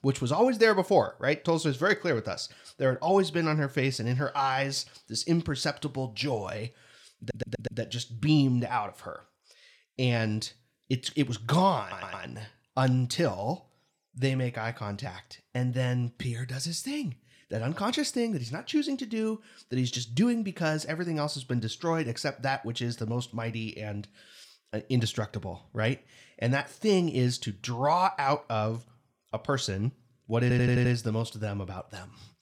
which was always there before, right? Tolstoy is very clear with us. There had always been on her face and in her eyes this imperceptible joy that just beamed out of her. And it, it was gone until they make eye contact. And then Pierre does his thing that unconscious thing that he's not choosing to do, that he's just doing because everything else has been destroyed except that which is the most mighty and indestructible, right? And that thing is to draw out of a person what is the most of them about them.